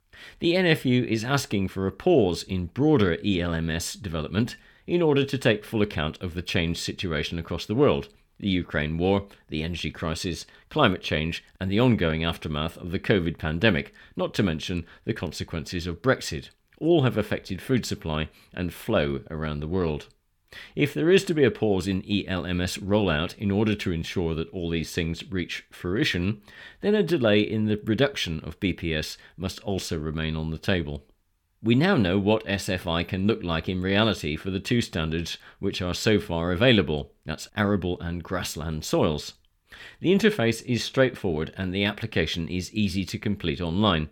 The NFU is asking for a pause in broader ELMS development in order to take full account of the changed situation across the world. The Ukraine war, the energy crisis, climate change, and the ongoing aftermath of the COVID pandemic, not to mention the consequences of Brexit, all have affected food supply and flow around the world. If there is to be a pause in ELMS rollout in order to ensure that all these things reach fruition, then a delay in the reduction of BPS must also remain on the table. We now know what SFI can look like in reality for the two standards which are so far available that's, arable and grassland soils. The interface is straightforward and the application is easy to complete online,